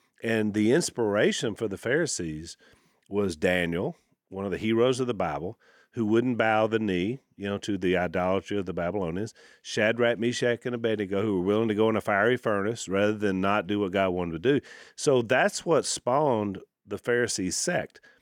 And the inspiration for the Pharisees was Daniel, one of the heroes of the Bible, who wouldn't bow the knee. You know, to the idolatry of the Babylonians, Shadrach, Meshach, and Abednego, who were willing to go in a fiery furnace rather than not do what God wanted to do. So that's what spawned the Pharisees' sect.